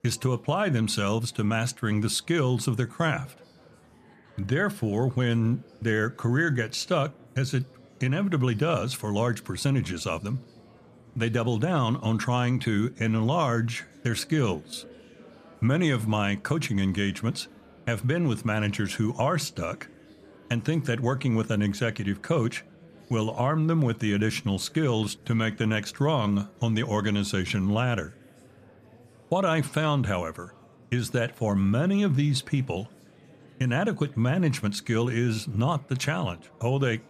is to apply themselves to mastering the skills of their craft. Therefore, when their career gets stuck, as it inevitably does for large percentages of them, they double down on trying to enlarge their skills. Many of my coaching engagements have been with managers who are stuck. And think that working with an executive coach will arm them with the additional skills to make the next rung on the organization ladder. What I found, however, is that for many of these people, inadequate management skill is not the challenge. Oh, they